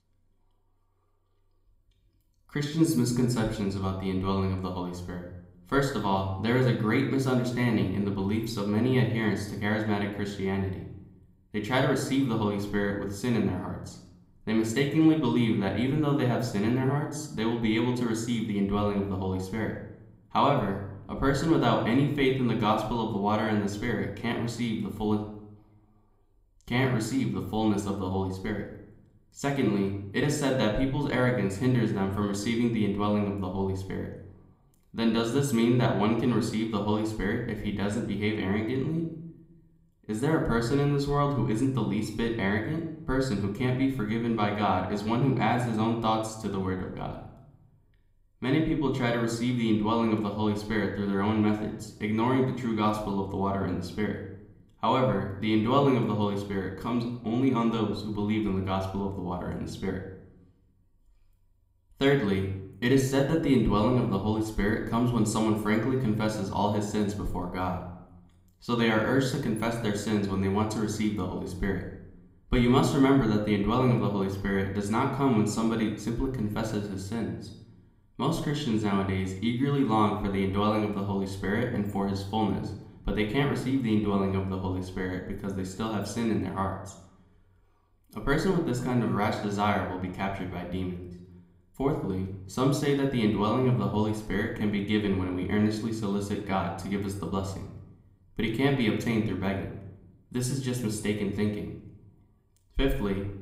Christians' Misconceptions about the Indwelling of the Holy Spirit First of all, there is a great misunderstanding in the beliefs of many adherents to charismatic Christianity. They try to receive the Holy Spirit with sin in their hearts. They mistakenly believe that even though they have sin in their hearts, they will be able to receive the indwelling of the Holy Spirit. However, a person without any faith in the gospel of the water and the Spirit can't receive the full, can't receive the fullness of the Holy Spirit. Secondly, it is said that people's arrogance hinders them from receiving the indwelling of the Holy Spirit. Then does this mean that one can receive the Holy Spirit if he doesn't behave arrogantly? Is there a person in this world who isn't the least bit arrogant? A person who can't be forgiven by God is one who adds his own thoughts to the Word of God? Many people try to receive the indwelling of the Holy Spirit through their own methods, ignoring the true gospel of the water and the Spirit. However, the indwelling of the Holy Spirit comes only on those who believe in the gospel of the water and the Spirit. Thirdly, it is said that the indwelling of the Holy Spirit comes when someone frankly confesses all his sins before God. So they are urged to confess their sins when they want to receive the Holy Spirit. But you must remember that the indwelling of the Holy Spirit does not come when somebody simply confesses his sins. Most Christians nowadays eagerly long for the indwelling of the Holy Spirit and for his fullness, but they can't receive the indwelling of the Holy Spirit because they still have sin in their hearts. A person with this kind of rash desire will be captured by demons. Fourthly, some say that the indwelling of the Holy Spirit can be given when we earnestly solicit God to give us the blessing, but it can't be obtained through begging. This is just mistaken thinking. Fifthly,